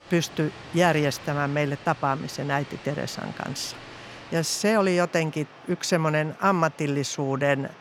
pystyi järjestämään meille tapaamisen äiti Teresan kanssa. Ja se oli jotenkin yksi semmoinen ammatillisuuden